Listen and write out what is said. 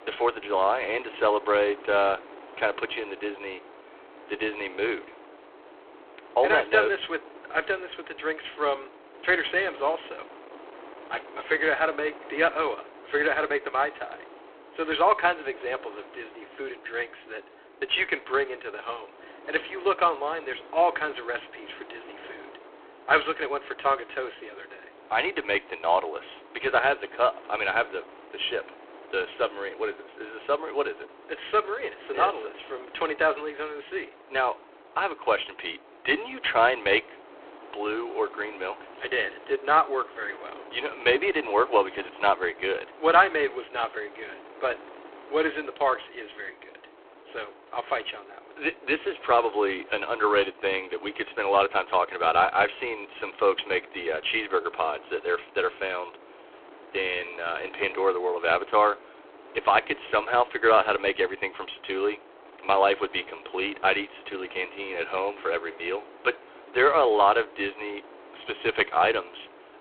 the Fourth of July and to celebrate uh, kind of put you in the Disney the Disney mood. On and that I've note, done this with I've done this with the drinks from Trader Sam's also. I figured out how to make the Aoa. I figured out how to make the Mai Tai. So there's all kinds of examples of Disney food and drinks that, that you can bring into the home. And if you look online, there's all kinds of recipes for Disney food. I was looking at one for Tonga Toast the other day. I need to make the Nautilus because I have the cup. I mean, I have the, the ship, the submarine. What is it? Is it a submarine? What is it? It's a submarine. It's the yes. Nautilus from 20,000 Leagues Under the Sea. Now, I have a question, Pete. Didn't you try and make... Blue or green milk? I did. It did not work very well. You know, maybe it didn't work well because it's not very good. What I made was not very good, but what is in the parks is very good. So I'll fight you on that one. Th- this is probably an underrated thing that we could spend a lot of time talking about. I- I've seen some folks make the uh, cheeseburger pods that they're f- that are found in uh, in Pandora, the world of Avatar. If I could somehow figure out how to make everything from Setuli, my life would be complete. I'd eat Setuli canteen at home for every meal, but. There are a lot of Disney specific items.